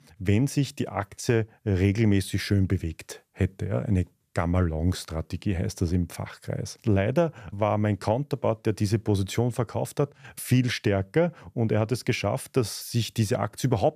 wenn sich die Aktie regelmäßig schön bewegt hätte. Eine Gamma-Long-Strategie heißt das im Fachkreis. Leider war mein Counterpart, der diese Position verkauft hat, viel stärker und er hat es geschafft, dass sich diese Aktie